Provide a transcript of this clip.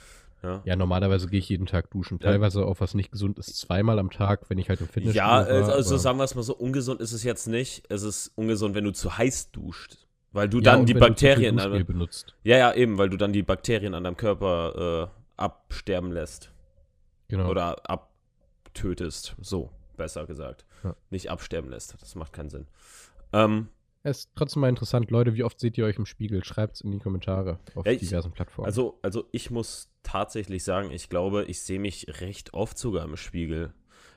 ja. ja normalerweise gehe ich jeden Tag duschen. Ja. Teilweise auf was nicht gesund ist, zweimal am Tag, wenn ich halt im bin. Ja, spüre, also sagen wir es mal so, ungesund ist es jetzt nicht. Es ist ungesund, wenn du zu heiß duscht. Weil du ja, dann die Bakterien also, benutzt. Ja, ja, eben, weil du dann die Bakterien an deinem Körper äh, absterben lässt. Genau. Oder abtötest. So, besser gesagt. Ja. Nicht absterben lässt. Das macht keinen Sinn. Ähm, es ist trotzdem mal interessant, Leute, wie oft seht ihr euch im Spiegel? Schreibt's in die Kommentare auf ja, ich, diversen Plattformen. Also, also ich muss tatsächlich sagen, ich glaube, ich sehe mich recht oft sogar im Spiegel.